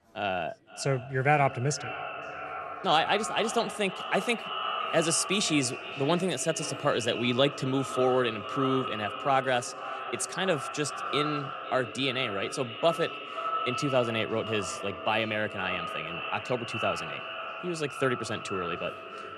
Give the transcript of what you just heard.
uh, so you're that optimistic no I, I just i just don't think i think as a species the one thing that sets us apart is that we like to move forward and improve and have progress it's kind of just in our dna right so buffett in 2008 wrote his like buy american i am thing in october 2008 he was like 30% too early but